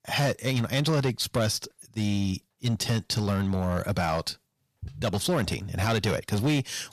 had you know angela had expressed the intent to learn more about double florentine and how to do it because we